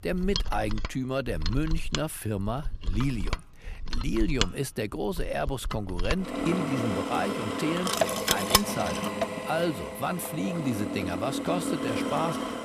der Miteigentümer der Münchner Firma Lilium. Lilium ist der große Airbus-Konkurrent in diesem Bereich und Thelen ein Insider. Also, wann fliegen diese Dinger? Was kostet der Spaß?